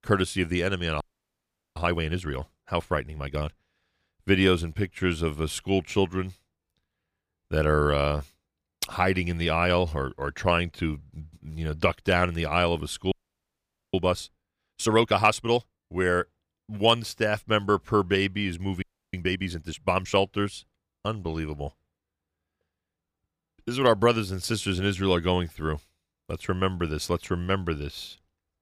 courtesy of the enemy on a highway in Israel how frightening my god videos and pictures of uh, school children that are uh, hiding in the aisle or, or trying to you know duck down in the aisle of a school bus Soroka hospital where one staff member per baby is moving babies into bomb shelters. Unbelievable. This is what our brothers and sisters in Israel are going through. Let's remember this. Let's remember this.